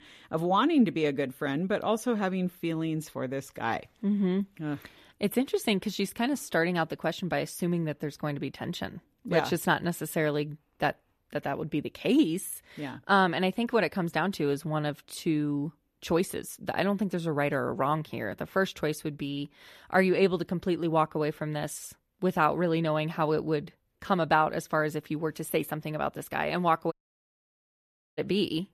of wanting to be a good friend, but also having feelings for this guy? Mm hmm. It's interesting because she's kind of starting out the question by assuming that there's going to be tension, yeah. which is not necessarily that, that that would be the case. Yeah. Um, and I think what it comes down to is one of two choices. I don't think there's a right or a wrong here. The first choice would be, are you able to completely walk away from this without really knowing how it would come about? As far as if you were to say something about this guy and walk away let it be